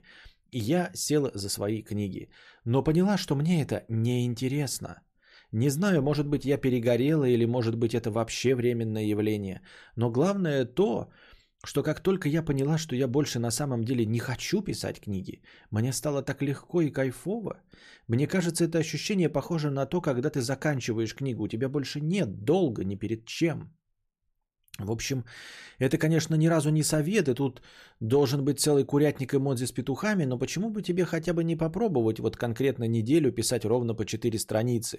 я села за свои книги, но поняла, что мне это неинтересно. Не знаю, может быть, я перегорела, или может быть, это вообще временное явление, но главное то, что как только я поняла, что я больше на самом деле не хочу писать книги, мне стало так легко и кайфово. Мне кажется, это ощущение похоже на то, когда ты заканчиваешь книгу, у тебя больше нет долга ни перед чем». В общем, это, конечно, ни разу не совет, и тут должен быть целый курятник эмодзи с петухами, но почему бы тебе хотя бы не попробовать вот конкретно неделю писать ровно по четыре страницы?